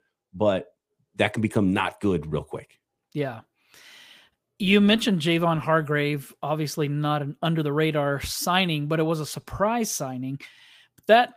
but that can become not good real quick. Yeah, you mentioned Javon Hargrave, obviously not an under the radar signing, but it was a surprise signing. That